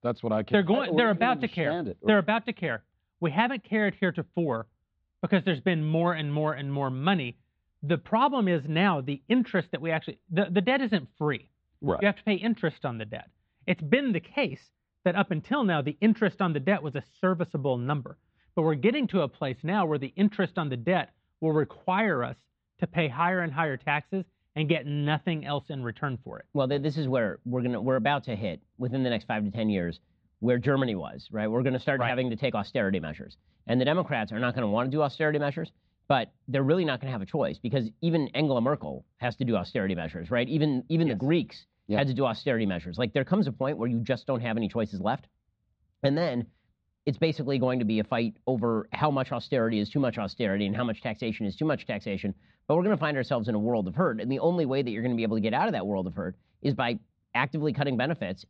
that's what i can't they're, going, or they're or can about to they care it, right? they're about to care we haven't cared heretofore because there's been more and more and more money the problem is now the interest that we actually the, the debt isn't free right. you have to pay interest on the debt it's been the case that up until now the interest on the debt was a serviceable number but we're getting to a place now where the interest on the debt will require us to pay higher and higher taxes and get nothing else in return for it well th- this is where we're going to we're about to hit within the next five to ten years where germany was right we're going to start right. having to take austerity measures and the democrats are not going to want to do austerity measures but they're really not going to have a choice because even Angela Merkel has to do austerity measures, right? Even even yes. the Greeks yeah. had to do austerity measures. Like there comes a point where you just don't have any choices left. And then it's basically going to be a fight over how much austerity is too much austerity and how much taxation is too much taxation. But we're going to find ourselves in a world of hurt, and the only way that you're going to be able to get out of that world of hurt is by actively cutting benefits.